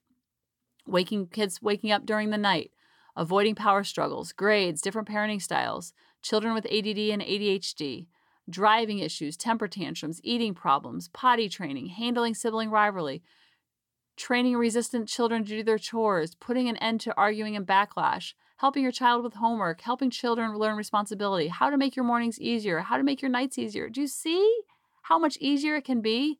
waking kids waking up during the night, avoiding power struggles, grades, different parenting styles, children with ADD and ADHD, driving issues, temper tantrums, eating problems, potty training, handling sibling rivalry, training resistant children to do their chores, putting an end to arguing and backlash helping your child with homework, helping children learn responsibility, how to make your mornings easier, how to make your nights easier. Do you see how much easier it can be